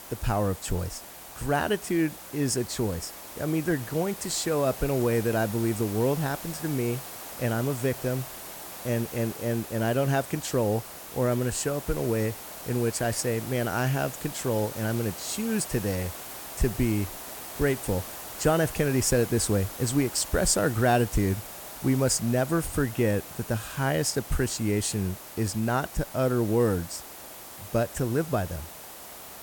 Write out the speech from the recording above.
the power of choice gratitude is a choice i mean they're going to show up in a way that i believe the world happens to me and I'm a victim and, and and and I don't have control, or I'm gonna show up in a way in which I say, Man, I have control and I'm gonna choose today to be grateful. John F. Kennedy said it this way As we express our gratitude, we must never forget that the highest appreciation is not to utter words, but to live by them.